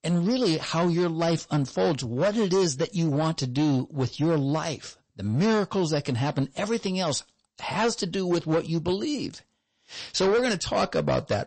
And really, how your life unfolds, what it is that you want to do with your life, the miracles that can happen, everything else has to do with what you believe. So, we're going to talk about that